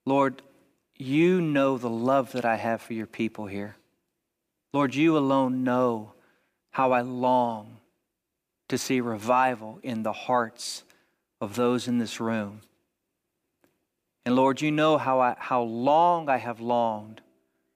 Lord, you know the love that I have for your people here. Lord, you alone know how I long. To see revival in the hearts of those in this room. And Lord you know how, I, how long I have longed.